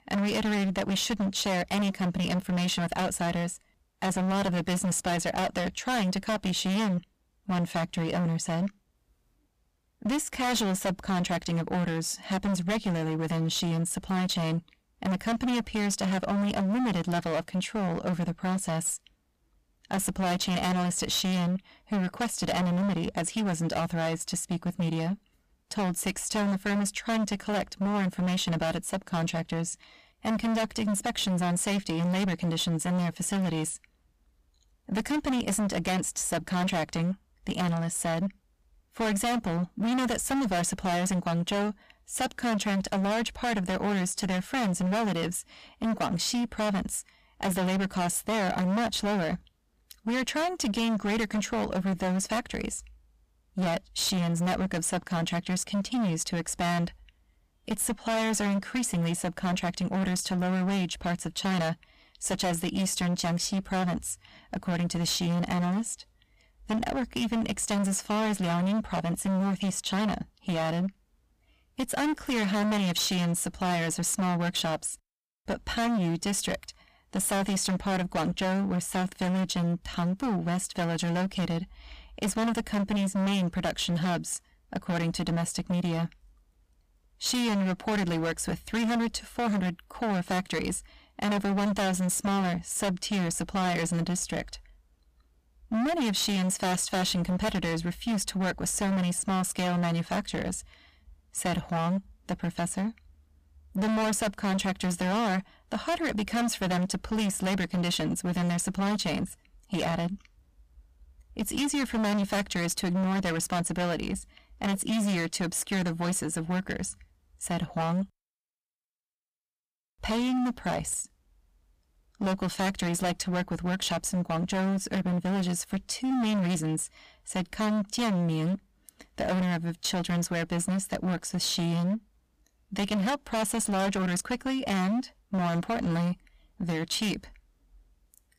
and reiterated that we shouldn't share any company information with outsiders, as a lot of the business spies are out there trying to copy Xi In, one factory owner said. This casual subcontracting of orders happens regularly within Sheehan's supply chain, and the company appears to have only a limited level of control over the process. A supply chain analyst at Sheehan, who requested anonymity as he wasn't authorized to speak with media, told Six Stone the firm is trying to collect more information about its subcontractors and conduct inspections on safety and labor conditions in their facilities. The company isn't against subcontracting, the analyst said. For example, we know that some of our suppliers in Guangzhou subcontract a large part of their orders to their friends and relatives in Guangxi province, as the labor costs there are much lower. We are trying to gain greater control over those factories. Yet, Xi'an's network of subcontractors continues to expand. Its suppliers are increasingly subcontracting orders to lower wage parts of China, such as the eastern Jiangxi province, according to the Xi'an analyst the network even extends as far as liaoning province in northeast china he added it's unclear how many of xian's suppliers are small workshops but panyu district the southeastern part of guangzhou where south village and tangpu west village are located is one of the company's main production hubs according to domestic media xian reportedly works with 300 to 400 core factories and over 1000 smaller sub-tier suppliers in the district many of shein's fast fashion competitors refuse to work with so many small-scale manufacturers said huang the professor the more subcontractors there are the harder it becomes for them to police labor conditions within their supply chains he added it's easier for manufacturers to ignore their responsibilities and it's easier to obscure the voices of workers said huang paying the price Local factories like to work with workshops in Guangzhou's urban villages for two main reasons, said Kang Tianming, the owner of a children's wear business that works with Yin. They can help process large orders quickly and, more importantly, they're cheap.